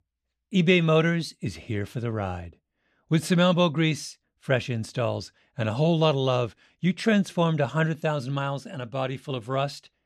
ebay motors is here for the ride with some elbow grease fresh installs and a whole lot of love you transformed a hundred thousand miles and a body full of rust